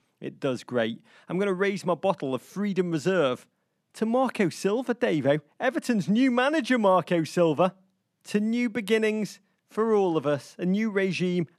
It does great. I'm going to raise my bottle of Freedom Reserve to Marco Silva Davo, Everton's new manager, Marco Silva to new beginnings for all of us a new regime